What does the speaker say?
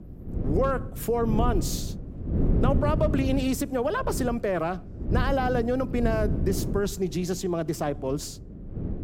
work for months now probably iniisip nyo wala pa silang pera naalala nyo nung pina-disperse ni Jesus yung mga disciples